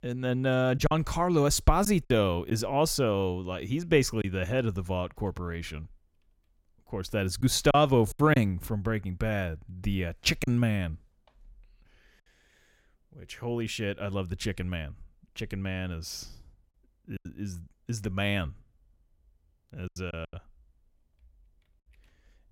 And then John uh, Carlo esposito is also like he's basically the head of the Vought Corporation. Of course, that is Gustavo Fring from Breaking Bad, the uh, Chicken Man. Which holy shit, I love the Chicken Man. Chicken Man is, is is is the man, as uh